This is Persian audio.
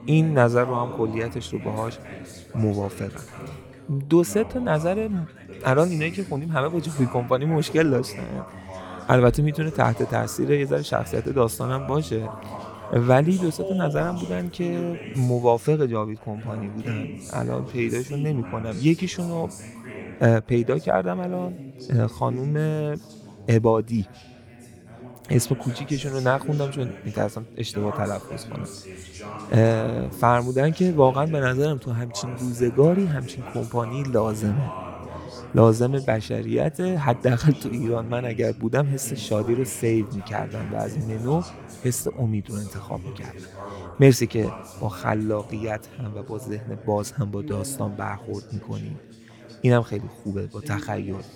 این نظر رو هم کلیتش رو باهاش موافقم دو سه تا نظر الان اینایی که خوندیم همه با جاوید کمپانی مشکل داشتن البته میتونه تحت تاثیر یه ذره شخصیت داستانم باشه ولی دو سه تا نظرم بودن که موافق جاوید کمپانی بودن الان پیداشون نمیکنم یکیشونو پیدا کردم الان خانم عبادی اسم کوچیکشون رو نخوندم چون میترسم اشتباه تلفظ کنم فرمودن که واقعا به نظرم تو همچین روزگاری همچین کمپانی لازمه لازم بشریت حداقل تو ایران من اگر بودم حس شادی رو سیو میکردم و از منو حس امید رو انتخاب میکردم مرسی که با خلاقیت هم و با ذهن باز هم با داستان برخورد میکنین این هم خیلی خوبه با تخیل